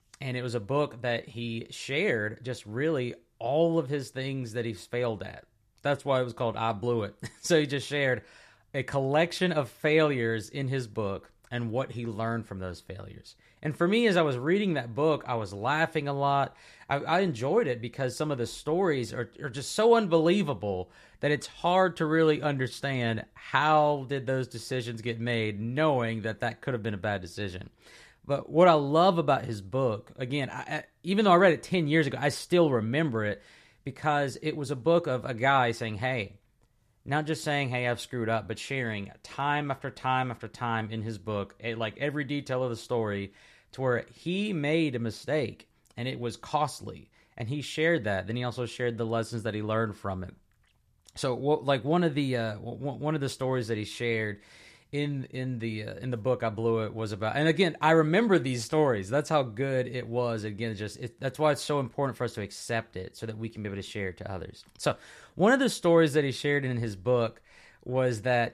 And it was a book that he shared just really all of his things that he's failed at. That's why it was called I Blew It. so he just shared a collection of failures in his book and what he learned from those failures and for me, as i was reading that book, i was laughing a lot. i, I enjoyed it because some of the stories are, are just so unbelievable that it's hard to really understand how did those decisions get made knowing that that could have been a bad decision. but what i love about his book, again, I, even though i read it 10 years ago, i still remember it because it was a book of a guy saying, hey, not just saying, hey, i've screwed up, but sharing time after time after time in his book, like every detail of the story. To where he made a mistake and it was costly, and he shared that. Then he also shared the lessons that he learned from it. So, what, like one of the uh, w- one of the stories that he shared in in the uh, in the book, I blew it was about. And again, I remember these stories. That's how good it was. Again, it just it, that's why it's so important for us to accept it, so that we can be able to share it to others. So, one of the stories that he shared in his book was that